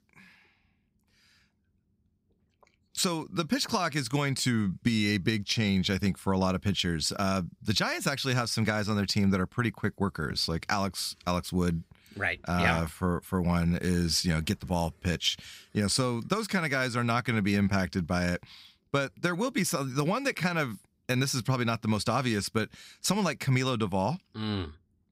so the pitch clock is going to be a big change. I think for a lot of pitchers, uh, the Giants actually have some guys on their team that are pretty quick workers, like Alex Alex Wood. Right. Yeah. Uh, for for one is, you know, get the ball pitch. You know, so those kind of guys are not gonna be impacted by it. But there will be some the one that kind of and this is probably not the most obvious, but someone like Camilo Duvall mm.